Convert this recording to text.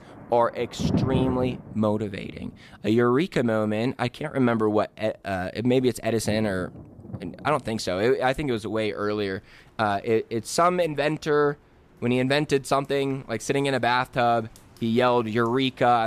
are extremely motivating. A eureka moment, I can't remember what, uh, maybe it's Edison or I don't think so. I think it was way earlier. Uh, it, it's some inventor when he invented something, like sitting in a bathtub, he yelled eureka